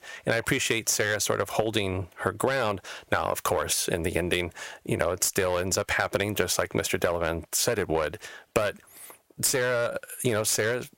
And I appreciate Sarah sort of holding her ground. Now, of course, in the ending, you know, it still ends up happening just like Mr. Delavan said it would. But Sarah, you know, Sarah